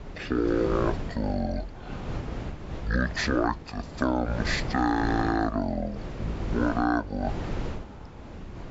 clock or looks like the thermostat or whatever